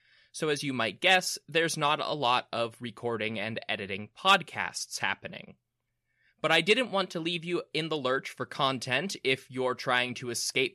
so as you might guess, there's not a lot of recording and editing podcasts happening. But I didn't want to leave you in the lurch for content if you're trying to